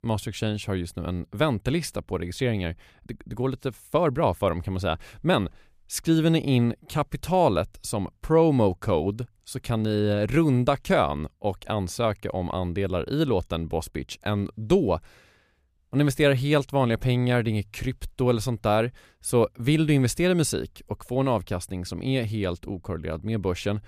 Master Exchange har just nu en väntelista på registreringar. Det, det går lite för bra för dem kan man säga, men Skriver ni in kapitalet som promo-code så kan ni runda kön och ansöka om andelar i låten Boss Bitch ändå. Om ni investerar helt vanliga pengar, det är inget krypto eller sånt där, så vill du investera i musik och få en avkastning som är helt okorrelerad med börsen